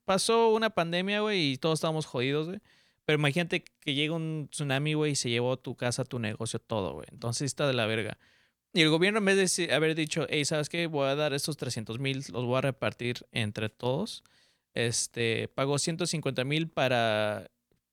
Pasó una pandemia, güey, y todos estábamos jodidos, güey. Pero imagínate que llega un tsunami, güey, y se llevó tu casa, tu negocio, todo, güey. Entonces está de la verga. Y el gobierno, en vez de haber dicho, hey, ¿sabes qué? Voy a dar estos 300 mil, los voy a repartir entre todos. Este, pagó 150 mil para,